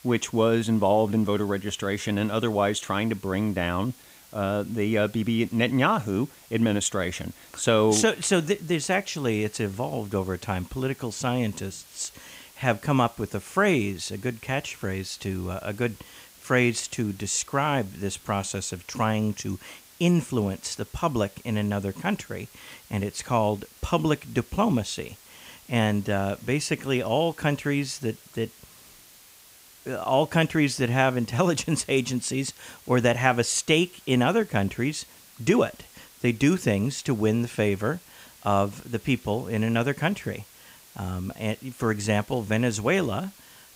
which was involved in voter registration and otherwise trying to bring down uh, the uh, BB Netanyahu administration. So, so, so this actually, it's evolved over time. Political scientists have come up with a phrase, a good catchphrase, to uh, a good phrase to describe this process of trying to influence the public in another country, and it's called public diplomacy. And uh, basically, all countries that that. All countries that have intelligence agencies or that have a stake in other countries do it. They do things to win the favor of the people in another country. Um, and For example, Venezuela, uh,